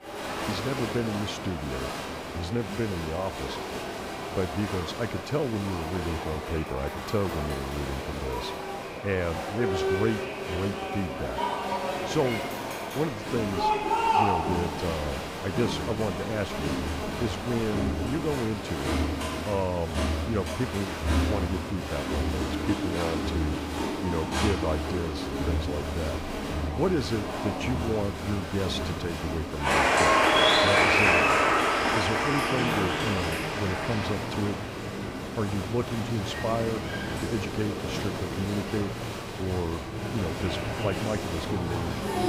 He's never been in the studio. He's never been in the office. But he goes, I could tell when you were reading from paper, I could tell when you were reading from this. And it was great, great feedback. So one of the things you know that um, I guess I wanted to ask you is when you go into it um you know people want to get feedback on things people want to you know give ideas and things like that what is it that you want your guests to take away from your show you know is there is there anything that you know when it comes up to it are you looking to inspire to educate and strictly communicate or you know, because like Micah was giving me